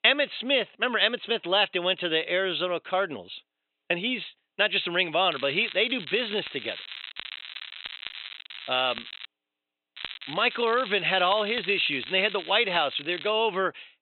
emmett smith remember emmett smith left and went to the arizona cardinals and he's not just a ring of honor but he they do business together um, michael irvin had all his issues and they had the white house where so they would go over